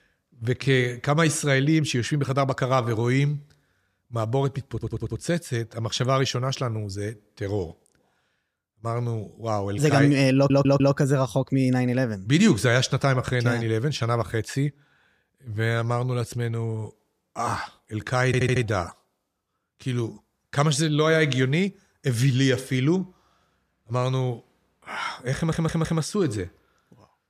וככמה ישראלים שיושבים בחדר בקרה ורואים מעבורת מתפוצצת, המחשבה הראשונה שלנו זה טרור. אמרנו, וואו, אל קאי זה קי... גם uh, לא כזה רחוק מ-9-11. בדיוק, זה היה שנתיים אחרי yeah. 9-11, שנה וחצי, ואמרנו לעצמנו, אה, ah, אל-קאידה. כאילו, כמה שזה לא היה הגיוני, אווילי אפילו, אמרנו, אה, ah, איך הם עשו את זה?